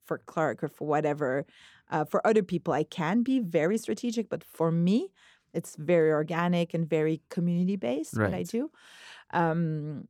if for Clark or for whatever, uh, for other people, I can be very strategic. But for me, it's very organic and very community based. What right. I do. Um,